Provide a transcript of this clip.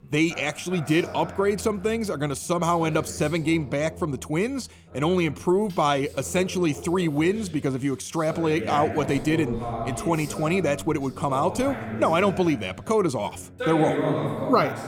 they actually did upgrade some things, are gonna somehow end up seven game back from the twins and only improve by essentially three wins because if you extrapolate out what they did in, in twenty twenty, that's what it would come out to? No, I don't believe that. The code is off. They're wrong right